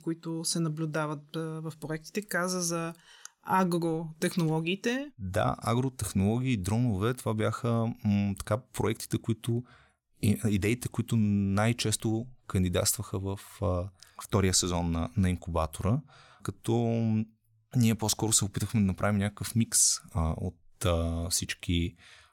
които се наблюдават в проектите, каза за Агротехнологиите? Да, агротехнологии, дронове, това бяха м, така, проектите, които. идеите, които най-често кандидатстваха в а, втория сезон на, на инкубатора. Като м, ние по-скоро се опитахме да направим някакъв микс а, от а, всички